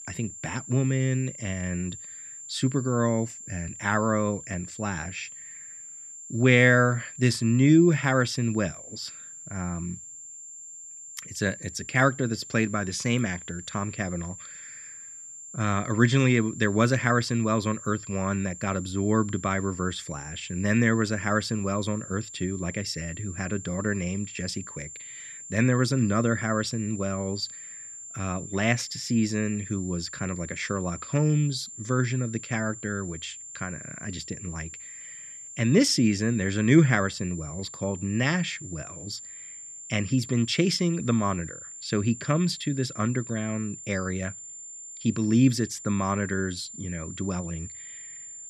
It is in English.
I think, Batwoman and Supergirl and Arrow and Flash where this new Harrison Wells, um... It's a it's a character that's played by the same actor, Tom Cavanaugh. Uh, originally it, there was a Harrison Wells on Earth-1 that got absorbed by Reverse Flash, and then there was a Harrison Wells on Earth-2, like I said, who had a daughter named Jesse Quick. Then there was another Harrison Wells uh, last season who was kind of like a Sherlock Holmes version of the character, which kind of I just didn't like. And this season there's a new Harrison Wells called Nash Wells. And he's been chasing the monitor, so he comes to this underground area. He believes it's the monitor's, you know, dwelling.